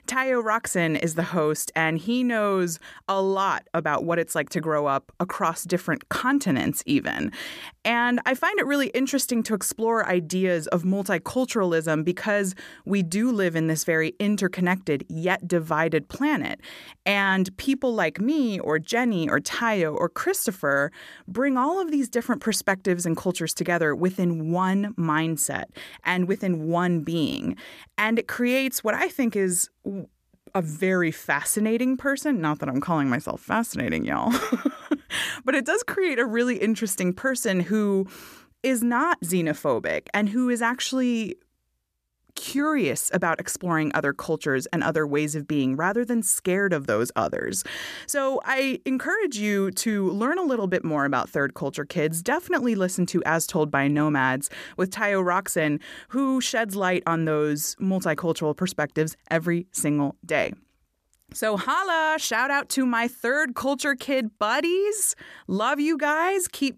Tayo Roxon is the host, and he knows a lot about what it's like to grow up across different continents, even. And I find it really interesting to explore ideas of multiculturalism because we do live in this very interconnected yet divided planet. And people like me or Jenny or Tayo or Chris. Christopher bring all of these different perspectives and cultures together within one mindset and within one being and it creates what i think is a very fascinating person not that i'm calling myself fascinating y'all but it does create a really interesting person who is not xenophobic and who is actually Curious about exploring other cultures and other ways of being rather than scared of those others. So, I encourage you to learn a little bit more about third culture kids. Definitely listen to As Told by Nomads with Tayo Roxon, who sheds light on those multicultural perspectives every single day. So, holla! Shout out to my third culture kid buddies. Love you guys. Keep